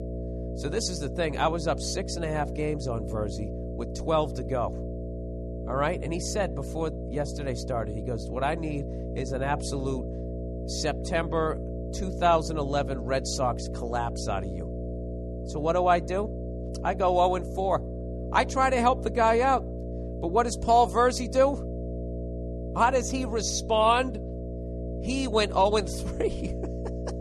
so this is the thing i was up six and a half games on versey with 12 to go all right and he said before yesterday started he goes what i need is an absolute september 2011 red sox collapse out of you so what do i do i go 0 four i try to help the guy out but what does paul versey do how does he respond he went 0 and three